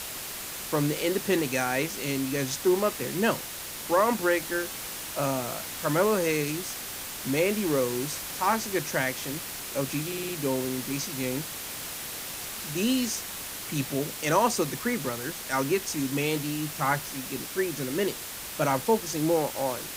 from the independent guys, and you guys just threw them up there. No. Braun Breaker, uh, Carmelo Hayes, Mandy Rose, Toxic Attraction of Gigi Dolan and JC Jane, these people, and also the Creed Brothers. I'll get to Mandy, Toxic, and the Creeds in a minute. But I'm focusing more on